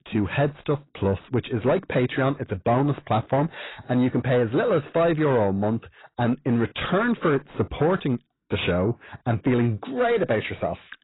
to Headstuff Plus which is like Patreon, it's a bonus platform and you can pay as little as 5 euro a month and in return for supporting the show and feeling great about yourself,